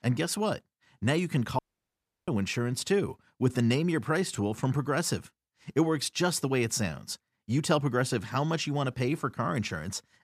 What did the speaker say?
And guess what? Now you can call auto insurance too with the Name Your Price tool from Progressive. It works just the way it sounds. You tell Progressive how much you want to pay for car insurance,